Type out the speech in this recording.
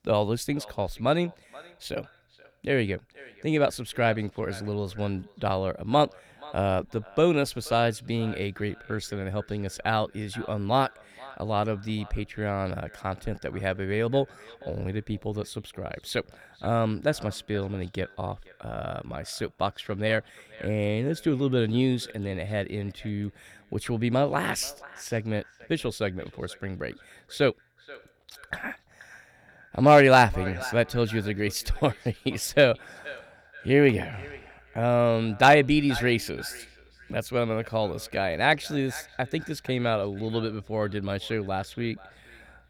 all those things cost money. So, there you go. Think about subscribing for as little as $1 a month. Uh, the bonus, besides being a great person and helping us out, is you unlock a lot of the Patreon uh, content that we have available only to people that subscribe. So um, that's my spiel. I'm gonna get off uh, my soapbox from there and let's do a little bit of news and then head into which will be my last segment, official segment before spring break. So I'm already laughing. So that tells you it's a great story. so here we go. Um, diabetes racist. That's what I'm going to call this guy. And actually, this, I think this came out a little bit before I did my show last week.